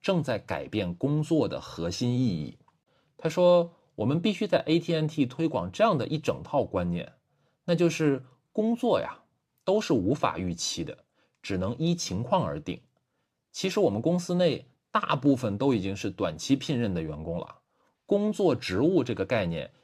正在改变工作的核心意义。他说：“我们必须在 AT&T 推广这样的一整套观念，那就是工作呀都是无法预期的，只能依情况而定。”其实我们公司内。大部分都已经是短期聘任的员工了，工作职务这个概念